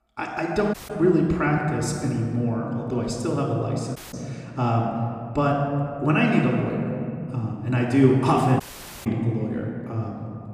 I, I don't really practice anymore, although I still have a license. Um, but when I need a lawyer, um, and I do often need a lawyer, um,